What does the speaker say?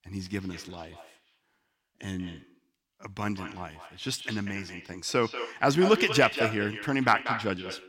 and he's given us life and abundant life, it's just an amazing thing. So as we look at Jephthah here, turning back to Judges,